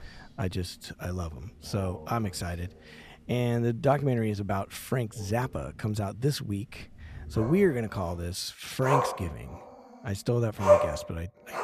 I just I love them. So I'm excited, and the documentary is about Frank Zappa. comes out this week, so we are going to call this Franksgiving. I stole that from my guest, but I, I